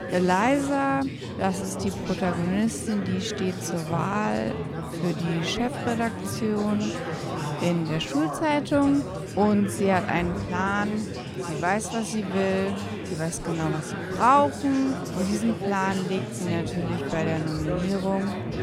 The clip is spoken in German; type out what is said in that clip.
Eliza, das ist die Protagonistin, die steht zur Wahl für die Chefredaktion in der Schulzeitung. Und sie hat einen Plan, sie weiß, was sie will, sie weiß genau, was sie brauchen. Und diesen Plan legt sie natürlich bei der Nominierung